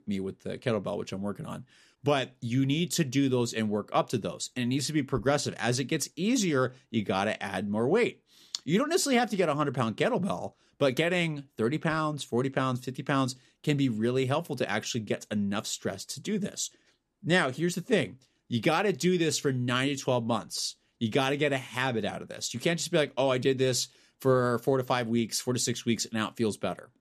me with the kettlebell, which I'm working on. But you need to do those and work up to those. And it needs to be progressive. As it gets easier, you gotta add more weight. You don't necessarily have to get a 100 pound kettlebell, but getting 30 pounds, 40 pounds, 50 pounds can be really helpful to actually get enough stress to do this. Now, here's the thing you gotta do this for nine to 12 months. You gotta get a habit out of this. You can't just be like, oh, I did this for four to five weeks, four to six weeks, and now it feels better.